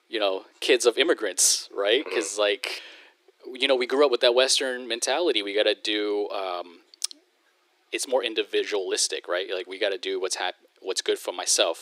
you know, kids of immigrants, right? Because mm-hmm. like you know we grew up with that western mentality we got to do um, it's more individualistic right like we got to do what's hap- what's good for myself